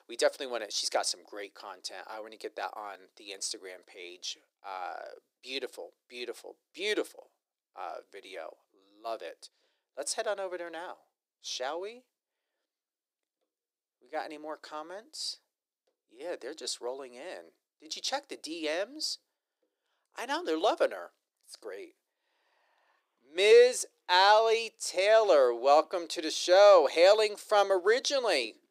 we definitely want to she's got some great content i want to get that on the instagram page uh, beautiful beautiful beautiful uh, video love it let's head on over there now shall we we got any more comments yeah they're just rolling in did you check the DMs? I know they're loving her. It's great. Ms. Allie Taylor, welcome to the show. Hailing from originally,